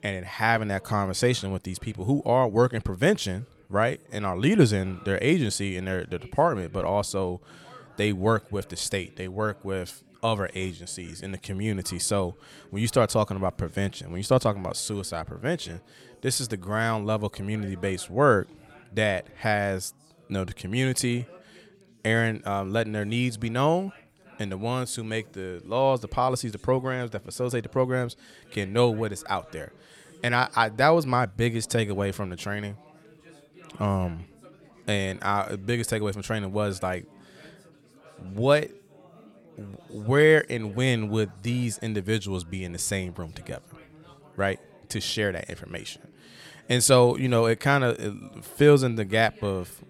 and having that conversation with these people who are working prevention right and our leaders in their agency and their, their department but also they work with the state they work with other agencies in the community so when you start talking about prevention when you start talking about suicide prevention this is the ground level community based work that has you know the community aaron uh, letting their needs be known and the ones who make the laws the policies the programs that facilitate the programs can know what is out there and i, I that was my biggest takeaway from the training um and our biggest takeaway from training was like what where and when would these individuals be in the same room together right to share that information and so you know it kind of it fills in the gap of